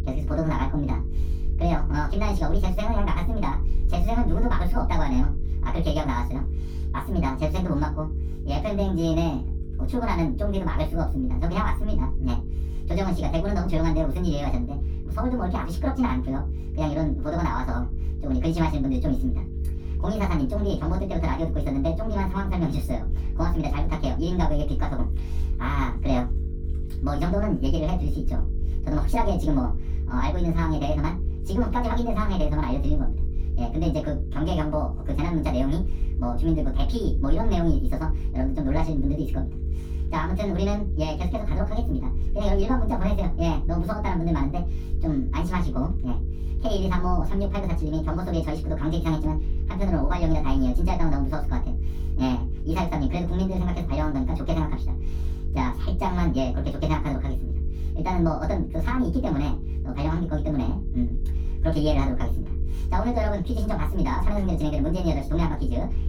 계속해서 보도도 나갈 겁니다. 그래요. 어, 김나연 씨가 우리 재수생은 그냥 나갔습니다. 재수생을 누구도 막을 수가 없다고 하네요. 아 그렇게 얘기하고 나갔어요. 맞습니다. 재수생도 못 막고 이 FM 대행진에 출근하는 쫑디도 막을 수가 없습니다. 저 그냥 왔습니다. 예. 조정은 씨가 대구는 너무 조용한데요. 무슨 일이에요? 하셨는데 뭐 서울도 뭐 이렇게 아주 시끄럽지는 않고요. 그냥 이런 보도가 나와서 조금 이제 근심하시는 분들이 좀 있습니다. 공2사사님 쫑디 경보 뜰 때부터 라디오 듣고 있었는데 쫑디만 상황 설명해 줬어요 고맙습니다 잘 부탁해요 1인 가구에게 빛과 소금 아 그래요 뭐이 정도는 얘기를 해 드릴 수 있죠 저도 뭐 확실하게 지금 뭐 어, 알고 있는 사항에 대해서만 지금까지 확인된 사항에 대해서만 알려드리는 겁니다 예 근데 이제 그 경계 경보 그 재난 문자 내용이 뭐 주민들 뭐 대피 뭐 이런 내용이 있어서 여러분들 좀 놀라시는 분들도 있을 겁니다 다 아무튼 우리는 예 계속해서 가도록 하겠습니다. 그냥 여러분 일반 문자 보내세요. 예. 너무 무서웠다는 분들 많은데 좀 안심하시고 예. K1235368947님이 경보 소리에 저희 식구도 강제 기상했지만 한편으로는 오발령이라 다행이에요. 진짜였다면 너무 무서웠을 것 같아요. 예. 2463님 그래도 국민들 생각해서 발령한 거니까 좋게 생각합시다. 자 살짝만 예 그렇게 좋게 생각하도록 하겠습니다 일단은 뭐 어떤 그 사안이 있기 때문에 또 발령한 거기 때문에 음 그렇게 이해를 하도록 하겠습니다 자 오늘도 여러분 퀴즈 신청 받습니다 3연승제로 진행되는 문재인의 8시 동네 한바퀴즈